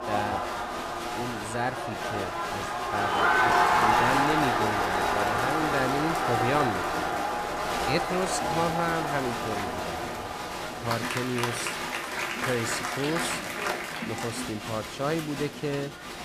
در اون ظرفی که از قبل توش بودن نمی گنجند و به همین دلیل تقیان میکنند اتروسکها اتروسک ها هم همینطوری بودن تارکنیوس پریسیکوس نخستین پادشاهی بوده